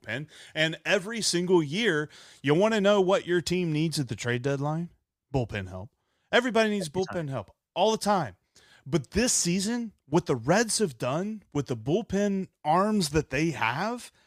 And every single year, you want to know what your team needs at the trade deadline? Bullpen help. Everybody needs every bullpen time. help all the time. But this season, what the Reds have done with the bullpen arms that they have